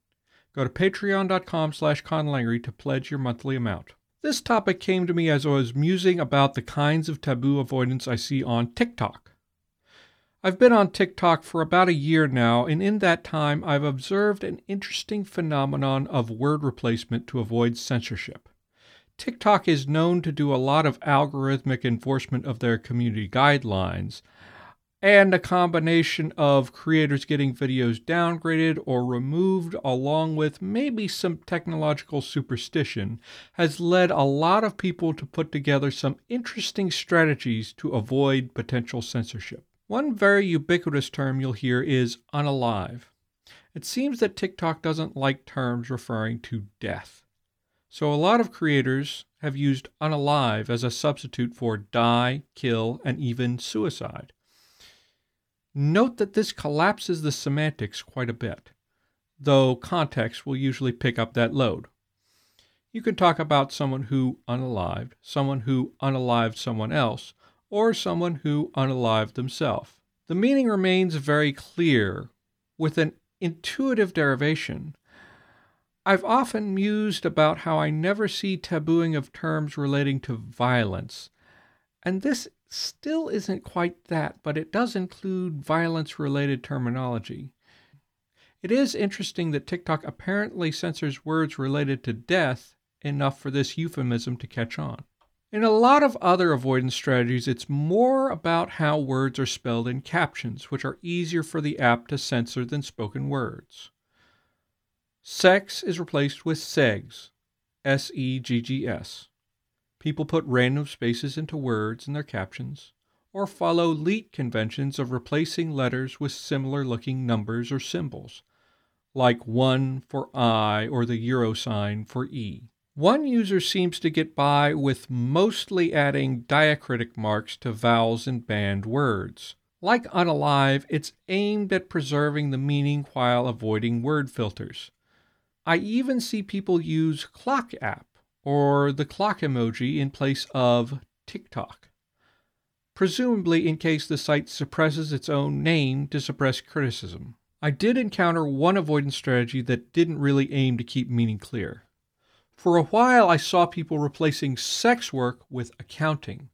go to patreon.com slash conlangery to pledge your monthly amount this topic came to me as i was musing about the kinds of taboo avoidance i see on tiktok I've been on TikTok for about a year now, and in that time, I've observed an interesting phenomenon of word replacement to avoid censorship. TikTok is known to do a lot of algorithmic enforcement of their community guidelines, and a combination of creators getting videos downgraded or removed, along with maybe some technological superstition, has led a lot of people to put together some interesting strategies to avoid potential censorship. One very ubiquitous term you'll hear is unalive. It seems that TikTok doesn't like terms referring to death. So a lot of creators have used unalive as a substitute for die, kill, and even suicide. Note that this collapses the semantics quite a bit, though context will usually pick up that load. You can talk about someone who unalived, someone who unalived someone else or someone who unalived themselves the meaning remains very clear with an intuitive derivation i've often mused about how i never see tabooing of terms relating to violence. and this still isn't quite that but it does include violence related terminology it is interesting that tiktok apparently censors words related to death enough for this euphemism to catch on. In a lot of other avoidance strategies, it's more about how words are spelled in captions, which are easier for the app to censor than spoken words. Sex is replaced with segs, s-e-g-g-s. People put random spaces into words in their captions, or follow leet conventions of replacing letters with similar-looking numbers or symbols, like one for i or the euro sign for e. One user seems to get by with mostly adding diacritic marks to vowels and banned words. Like Unalive, it's aimed at preserving the meaning while avoiding word filters. I even see people use Clock App or the clock emoji in place of TikTok, presumably in case the site suppresses its own name to suppress criticism. I did encounter one avoidance strategy that didn't really aim to keep meaning clear. For a while, I saw people replacing sex work with accounting